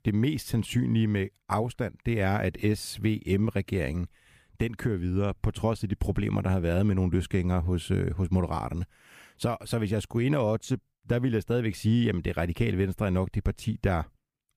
Det mest sandsynlige med afstand, det er at SVM regeringen den kører videre, på trods af de problemer, der har været med nogle løsgængere hos, øh, hos moderaterne. Så, så hvis jeg skulle ind og otte, der ville jeg stadigvæk sige, at det radikale venstre er nok det parti, der